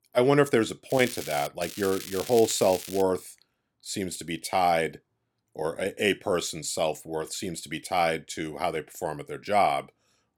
i wonder if there's a point to that like your your whole self worth seems to be tied or a, a person's self worth seems to be tied to how they perform at their job